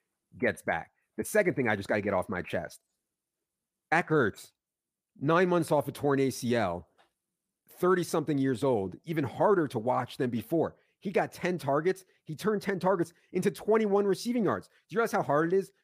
gets back. The second thing I just got to get off my chest, Zach Ertz. Nine months off a of torn ACL, 30 something years old, even harder to watch than before. He got 10 targets. He turned 10 targets into 21 receiving yards. Do you realize how hard it is